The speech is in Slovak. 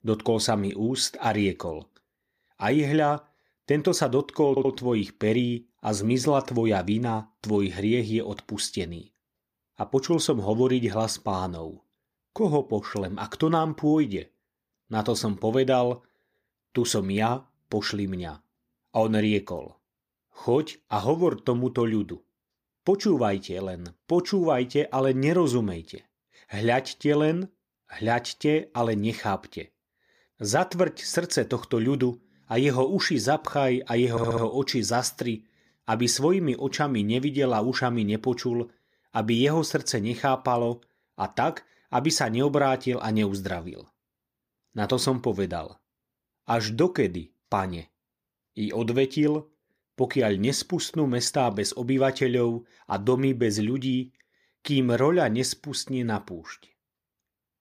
Dotkol sa mi úst a riekol. A hľa tento sa dotkol tvojich perí a zmizla tvoja vina, tvoj hriech je odpustený. A počul som hovoriť hlas pánov. Koho pošlem a kto nám pôjde? Na to som povedal, tu som ja, pošli mňa. A on riekol, choď a hovor tomuto ľudu. Počúvajte len, počúvajte, ale nerozumejte. Hľaďte len, hľaďte, ale nechápte. Zatvrť srdce tohto ľudu a jeho uši zapchaj a jeho oči zastri, aby svojimi očami nevidel a ušami nepočul, aby jeho srdce nechápalo a tak, aby sa neobrátil a neuzdravil. Na to som povedal, až dokedy, pane? i odvetil, pokiaľ nespustnú mestá bez obyvateľov a domy bez ľudí, kým roľa nespustne na púšť.